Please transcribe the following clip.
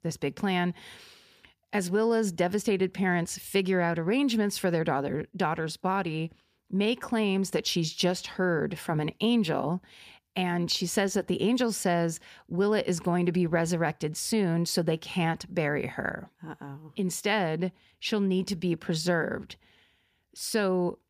this big plan as Willa's devastated parents figure out arrangements for their daughter, daughter's body may claims that she's just heard from an angel and she says that the angel says Willa is going to be resurrected soon, so they can't bury her. Uh-oh. Instead, she'll need to be preserved. So